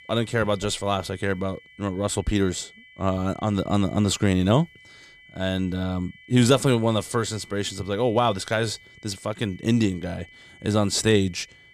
I didn't care about Just for Laughs. I care about you know, Russell Peters uh, on the on the on the screen. You know, and um, he was definitely one of the first inspirations. I was like, "Oh wow, this guy's this fucking Indian guy is on stage,